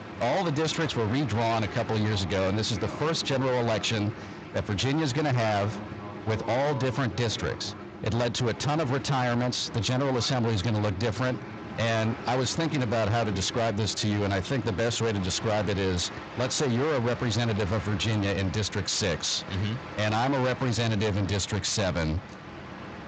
all the districts were redrawn a couple of years ago, and this is the first general election that Virginia is going to have with all different districts. It led to a ton of retirements. The General Assembly is going to look different and i was thinking about how to describe this to you and i think the best way to describe it is let's say you're a representative of virginia in district 6 mm-hmm. and i'm a representative in district 7